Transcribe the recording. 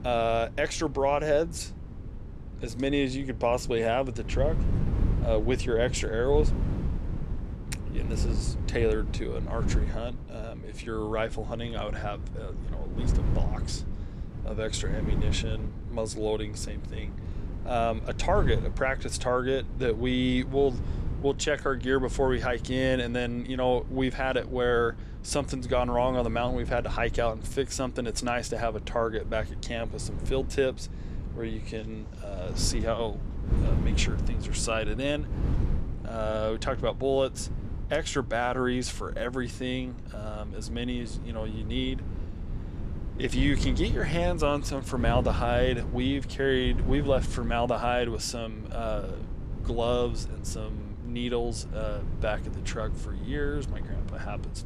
Uh, extra broadheads as many as you could possibly have with the truck, uh, with your extra arrows. Again, this is tailored to an archery hunt. Um, if you're rifle hunting, I would have uh, you know at least a box of extra ammunition, muzzle loading, same thing. Um, a target, a practice target that we will. We'll check our gear before we hike in. And then, you know, we've had it where something's gone wrong on the mountain. We've had to hike out and fix something. It's nice to have a target back at camp with some field tips where you can uh, see how, uh, make sure things are sighted in. Uh, we talked about bullets, extra batteries for everything, um, as many as, you know, you need. If you can get your hands on some formaldehyde, we've carried, we've left formaldehyde with some. Uh, gloves and some needles uh, back of the truck for years my grandpa happens to